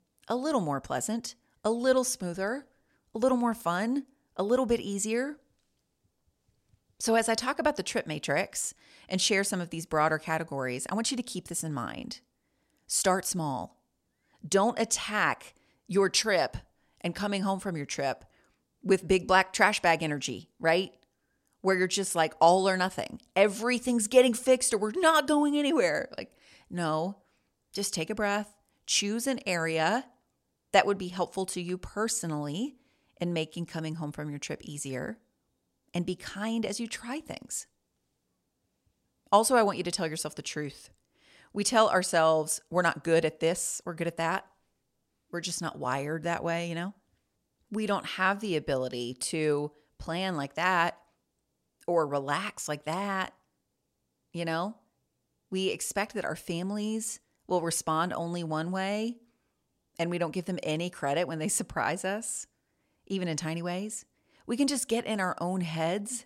a little more pleasant, a little smoother, a little more fun. A little bit easier. So, as I talk about the trip matrix and share some of these broader categories, I want you to keep this in mind. Start small. Don't attack your trip and coming home from your trip with big black trash bag energy, right? Where you're just like all or nothing, everything's getting fixed or we're not going anywhere. Like, no, just take a breath, choose an area that would be helpful to you personally. And making coming home from your trip easier and be kind as you try things. Also, I want you to tell yourself the truth. We tell ourselves we're not good at this, we're good at that. We're just not wired that way, you know? We don't have the ability to plan like that or relax like that, you know? We expect that our families will respond only one way and we don't give them any credit when they surprise us. Even in tiny ways, we can just get in our own heads